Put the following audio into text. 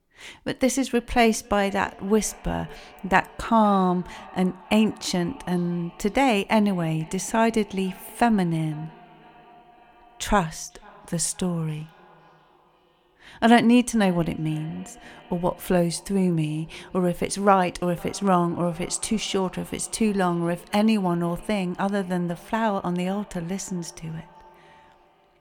But this is replaced by that whisper, that calm and ancient, and today, anyway, decidedly feminine. Trust the story. I don't need to know what it means, or what flows through me, or if it's right, or if it's wrong, or if it's too short, or if it's too long, or if anyone or thing other than the flower on the altar listens to it.